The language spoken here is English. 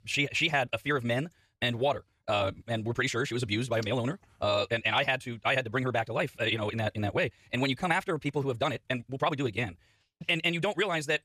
she she had a fear of men and water, uh, and we're pretty sure she was abused by a male owner, uh, and and I had to I had to bring her back to life, uh, you know, in that in that way. And when you come after people who have done it, and we will probably do it again, and, and you don't realize that